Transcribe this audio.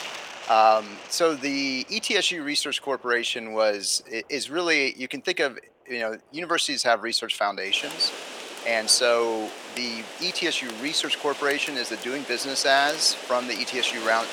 Um. So the ETSU Research Corporation was is really you can think of you know universities have research foundations, and so the ETSU Research Corporation is a doing business as from the ETSU